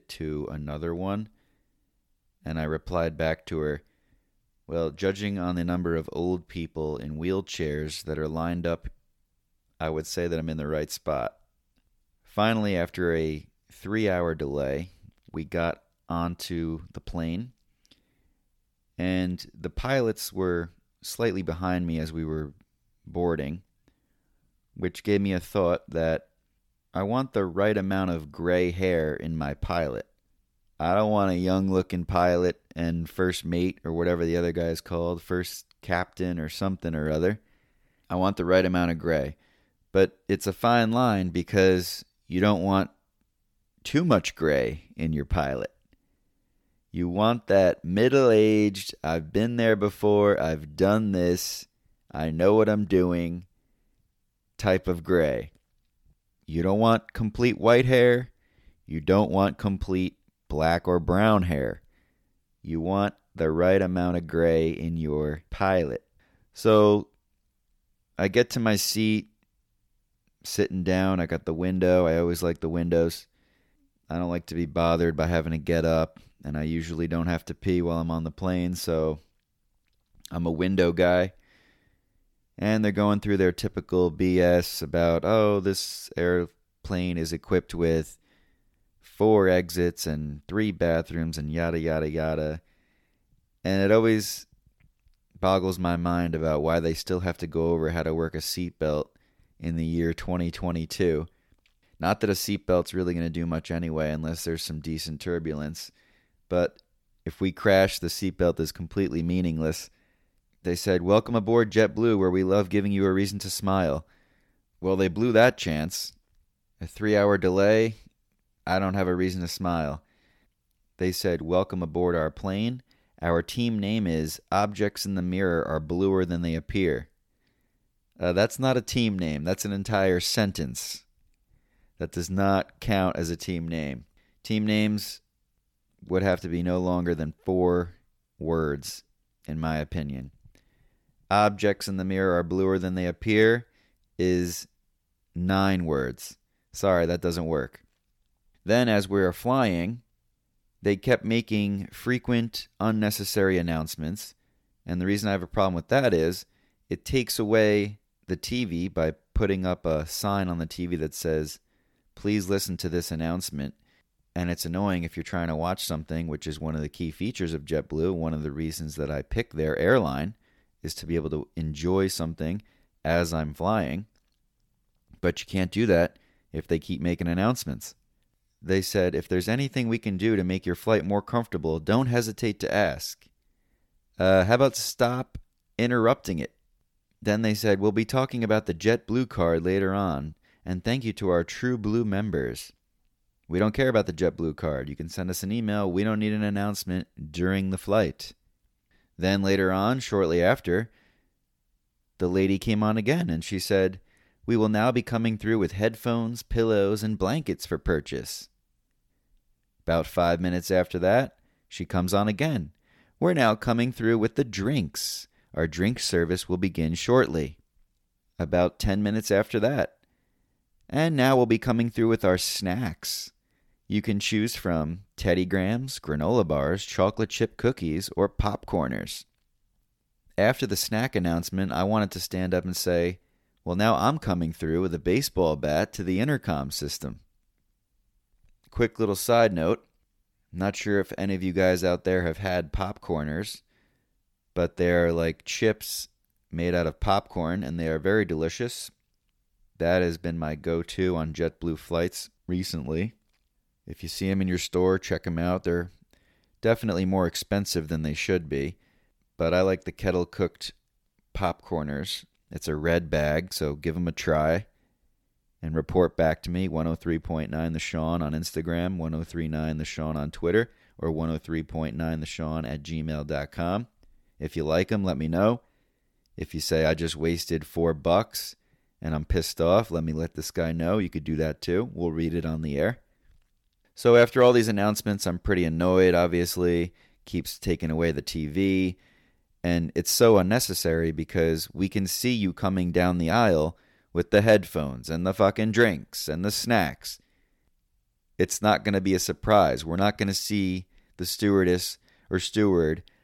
to another one? And I replied back to her, well, judging on the number of old people in wheelchairs that are lined up, I would say that I'm in the right spot. Finally, after a three hour delay, we got onto the plane, and the pilots were slightly behind me as we were boarding, which gave me a thought that I want the right amount of gray hair in my pilot. I don't want a young looking pilot and first mate or whatever the other guy is called, first captain or something or other. I want the right amount of gray. But it's a fine line because you don't want too much gray in your pilot. You want that middle aged, I've been there before, I've done this, I know what I'm doing type of gray. You don't want complete white hair. You don't want complete. Black or brown hair. You want the right amount of gray in your pilot. So I get to my seat, sitting down. I got the window. I always like the windows. I don't like to be bothered by having to get up, and I usually don't have to pee while I'm on the plane, so I'm a window guy. And they're going through their typical BS about oh, this airplane is equipped with. Four exits and three bathrooms, and yada, yada, yada. And it always boggles my mind about why they still have to go over how to work a seatbelt in the year 2022. Not that a seatbelt's really going to do much anyway, unless there's some decent turbulence. But if we crash, the seatbelt is completely meaningless. They said, Welcome aboard JetBlue, where we love giving you a reason to smile. Well, they blew that chance. A three hour delay. I don't have a reason to smile. They said, Welcome aboard our plane. Our team name is Objects in the Mirror Are Bluer Than They Appear. Uh, that's not a team name. That's an entire sentence that does not count as a team name. Team names would have to be no longer than four words, in my opinion. Objects in the Mirror Are Bluer Than They Appear is nine words. Sorry, that doesn't work. Then, as we are flying, they kept making frequent, unnecessary announcements. And the reason I have a problem with that is it takes away the TV by putting up a sign on the TV that says, "Please listen to this announcement," and it's annoying if you're trying to watch something, which is one of the key features of JetBlue. One of the reasons that I pick their airline is to be able to enjoy something as I'm flying. But you can't do that if they keep making announcements. They said, "If there's anything we can do to make your flight more comfortable, don't hesitate to ask." Uh, how about stop interrupting it? Then they said, "We'll be talking about the JetBlue card later on, and thank you to our True Blue members." We don't care about the JetBlue card. You can send us an email. We don't need an announcement during the flight. Then later on, shortly after, the lady came on again, and she said. We will now be coming through with headphones, pillows, and blankets for purchase. About five minutes after that, she comes on again. We're now coming through with the drinks. Our drink service will begin shortly. About ten minutes after that. And now we'll be coming through with our snacks. You can choose from Teddy Grahams, granola bars, chocolate chip cookies, or popcorners. After the snack announcement, I wanted to stand up and say, well, now I'm coming through with a baseball bat to the intercom system. Quick little side note I'm not sure if any of you guys out there have had popcorners, but they're like chips made out of popcorn and they are very delicious. That has been my go to on JetBlue flights recently. If you see them in your store, check them out. They're definitely more expensive than they should be, but I like the kettle cooked popcorners it's a red bag so give them a try and report back to me 103.9 the Sean on instagram 103.9 the shawn on twitter or 103.9 the at gmail.com if you like them let me know if you say i just wasted four bucks and i'm pissed off let me let this guy know you could do that too we'll read it on the air so after all these announcements i'm pretty annoyed obviously keeps taking away the tv and it's so unnecessary because we can see you coming down the aisle with the headphones and the fucking drinks and the snacks. It's not going to be a surprise. We're not going to see the stewardess or steward